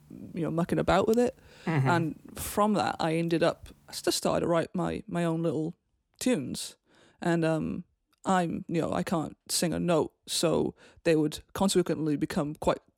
you know, mucking about with it. Uh-huh. And from that, I ended up, I just started to write my, my own little tunes. And um, I'm, you know, I can't sing a note. So they would consequently become quite,